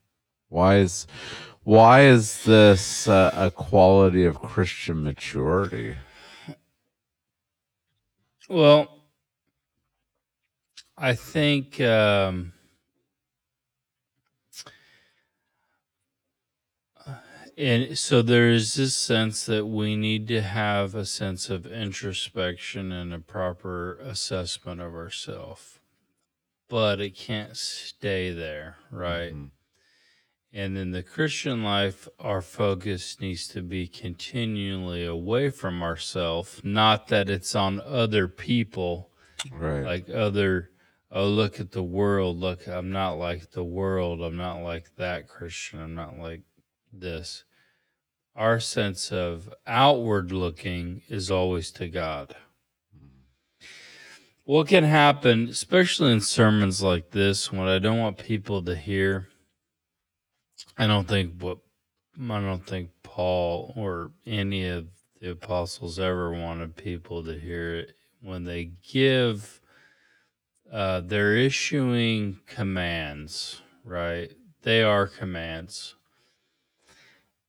why is why is this uh, a quality of Christian maturity well, I think, um, and so there is this sense that we need to have a sense of introspection and a proper assessment of ourself, but it can't stay there, right? Mm-hmm. And in the Christian life, our focus needs to be continually away from ourself. Not that it's on other people, right. like other oh look at the world, look I'm not like the world, I'm not like that Christian, I'm not like this. Our sense of outward looking is always to God. Mm-hmm. What can happen, especially in sermons like this, when I don't want people to hear. I don't think what, I don't think Paul or any of the apostles ever wanted people to hear it. When they give, uh, they're issuing commands, right? They are commands.